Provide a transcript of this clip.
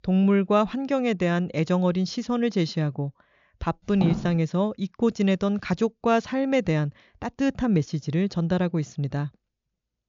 동물과 환경에 대한 애정어린 시선을 제시하고 바쁜 일상에서 잊고 지내던 가족과 삶에 대한 따뜻한 메시지를 전달하고 있습니다.